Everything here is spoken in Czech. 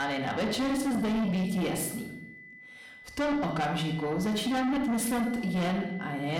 na večer se zdají být jasný. V tom okamžiku začínám hned myslet jen a